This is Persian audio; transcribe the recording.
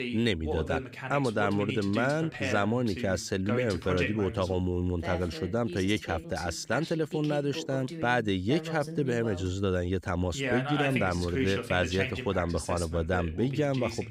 نمیدادن اما در مورد من زمانی که از سلول انفرادی به اتاق عمومی منتقل شدم تا یک هفته اصلا تلفن نداشتم بعد یک هفته بهم به هم اجازه دادن یه تماس بگیرم در مورد وضعیت خودم به خانوادم بگم و خب